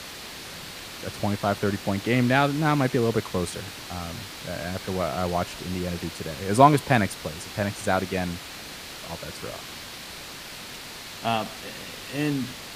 a 25 30 point game now, now it might be a little bit closer. Um, after what I watched Indiana do today, as long as Penix plays, if Penix is out again, all bets are off. Um, uh, and